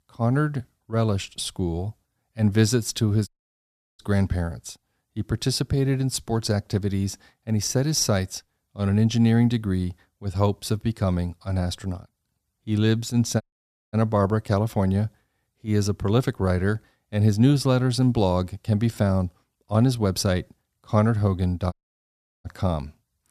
Conard relished school and visits to his grandparents. He participated in sports activities and he set his sights on an engineering degree with hopes of becoming an astronaut. He lives in Santa Barbara, California. He is a prolific writer, and his newsletters and blog can be found on his website conardhogan.com.